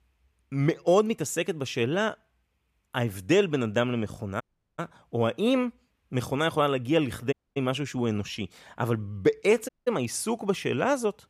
מאוד מתעסקת בשאלה ההבדל בין אדם למכונה, או האם מכונה יכולה להגיע לכדי משהו שהוא אנושי. אבל בעצם העיסוק בשאלה הזאת,